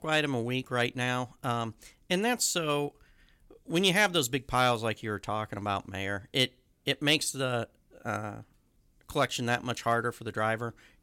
item a week right now. Um, and that's so, when you have those big piles like you were talking about, Mayor, it, it makes the... Uh, collection that much harder for the driver